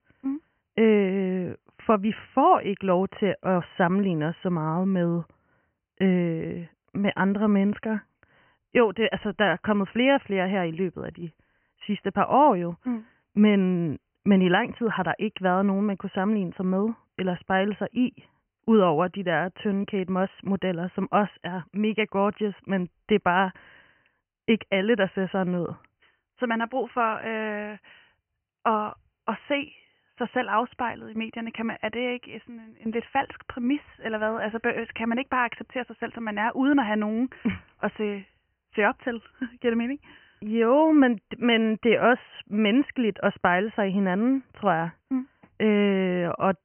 Mm. Øh, for vi får ikke lov til at sammenligne os så meget med øh, med andre mennesker. Jo, det, altså, der er kommet flere og flere her i løbet af de sidste par år jo, mm. men, men i lang tid har der ikke været nogen, man kunne sammenligne sig med eller spejle sig i, udover de der tynde Kate Moss-modeller, som også er mega gorgeous, men det er bare... Ikke alle, der ser sådan ud. Så man har brug for øh, at, at se sig selv afspejlet i medierne. Kan man, er det ikke sådan en, en lidt falsk præmis, eller hvad? Altså Kan man ikke bare acceptere sig selv, som man er, uden at have nogen at se, se op til? Giver det mening? Jo, men, men det er også menneskeligt at spejle sig i hinanden, tror jeg. Mm.